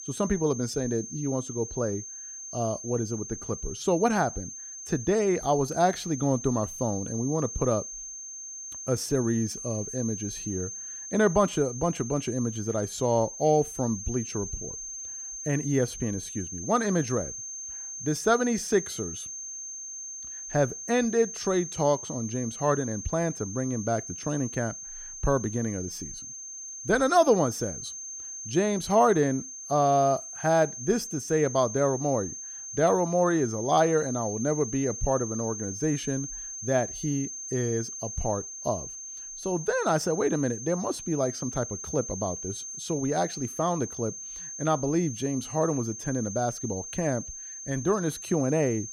So some people have been saying that he wants to go play uh, what is it with the Clippers. So what happened? Today I was actually going through my phone and we want to put up a series of images here. And there are a bunch of a bunch of bunch of images that I saw, all from Bleacher Report and ESPN, excuse me. One image read the 76ers have ended trade talks on James Harden and plan to bring him back to training camp per beginning of the season. Then another one says, James Harden uh had this to say about Daryl Morey. Daryl Morey is a liar and I will never be a part of an organization that he is a part of. So then I said, "Wait a minute, there must be like some type of clip about this." So we actually found a clip and I believe James Harden was attending a basketball camp and during this Q&A,